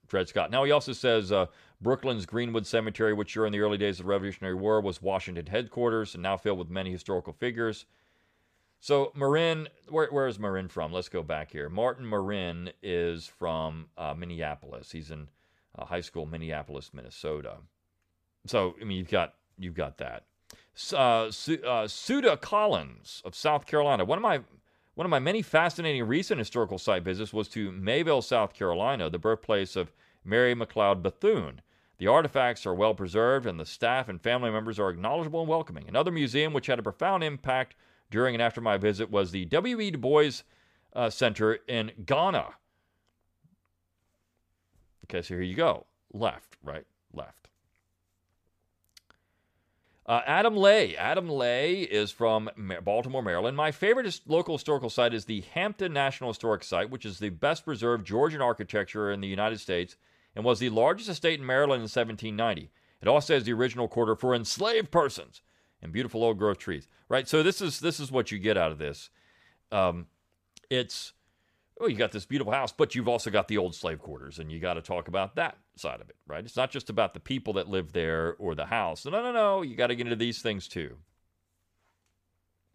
Scott. Now he also says uh, Brooklyn's Greenwood Cemetery, which during the early days of the Revolutionary War was Washington headquarters, and now filled with many historical figures. So Marin, where, where is Marin from? Let's go back here. Martin Marin is from uh, Minneapolis. He's in uh, high school, Minneapolis, Minnesota. So I mean, you've got you've got that. Uh, Su- uh, Suda Collins of South Carolina. What am I? One of my many fascinating recent historical site visits was to Mayville, South Carolina, the birthplace of Mary McLeod Bethune. The artifacts are well preserved and the staff and family members are acknowledgeable and welcoming. Another museum which had a profound impact during and after my visit was the W. E. Du Bois uh, Center in Ghana. Okay, so here you go. Left, right, left. Uh, Adam lay Adam lay is from Baltimore Maryland my favorite local historical site is the Hampton National Historic Site which is the best preserved Georgian architecture in the United States and was the largest estate in Maryland in 1790 it also has the original quarter for enslaved persons and beautiful old growth trees right so this is this is what you get out of this um, it's Oh, you got this beautiful house, but you've also got the old slave quarters, and you got to talk about that side of it, right? It's not just about the people that live there or the house. No, no, no, you got to get into these things too.